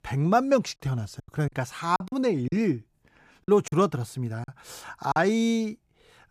100만 명씩 태어났어요. 그러니까 4분의 1로 줄어들었습니다. 아이,